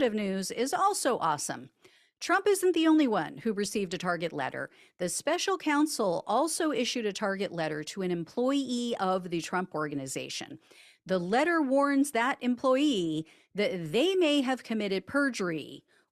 of news is also awesome trump isn't the only one who received a target letter the special counsel also issued a target letter to an employee of the trump organization the letter warns that employee that they may have committed perjury